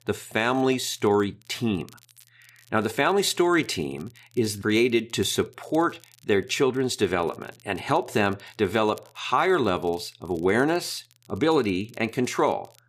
the family story team. Now, the family story team is created to support. Their children's development and help them develop higher levels of awareness, ability, and control,